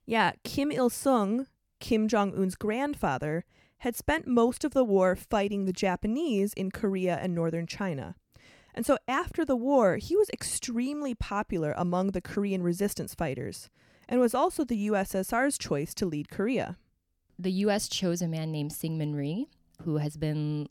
Yeah, Kim Il sung, Kim Jong un's grandfather, had spent most of the war fighting the Japanese in Korea and northern China. And so after the war, he was extremely popular among the Korean resistance fighters and was also the USSR's choice to lead Korea. The US chose a man named Syngman Rhee, who has been